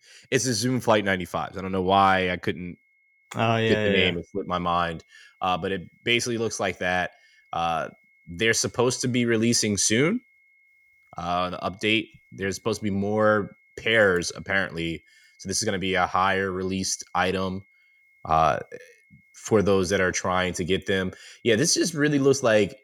it's a Zoom Flight 95. I don't know why I couldn't oh, yeah, get the yeah. name. It flipped my mind. Uh, but it basically looks like that. Uh, they're supposed to be releasing soon. Uh, an update. There's supposed to be more pairs, apparently. So this is going to be a higher released item uh, for those that are trying to get them. Yeah, this just really looks like.